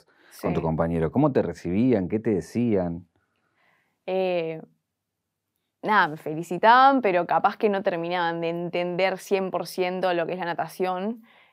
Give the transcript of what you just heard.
sí. con tu compañero. ¿Cómo te recibían? ¿Qué te decían? Eh, nada, me felicitaban, pero capaz que no terminaban de entender 100% lo que es la natación.